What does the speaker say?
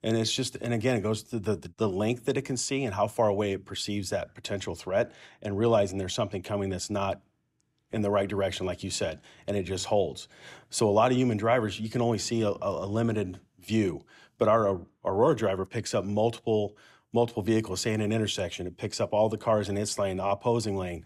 and it's just and again it goes to the, the the length that it can see and how far away it perceives that potential threat and realizing there's something coming that's not in the right direction, like you said, and it just holds. So, a lot of human drivers, you can only see a, a limited view, but our, our Aurora driver picks up multiple multiple vehicles, say in an intersection. It picks up all the cars in its lane, the opposing lane,